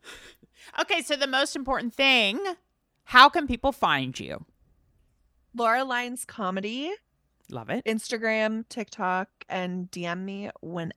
okay, so the most important thing. How can people find you, Laura Lines Comedy? Love it. Instagram, TikTok, and DM me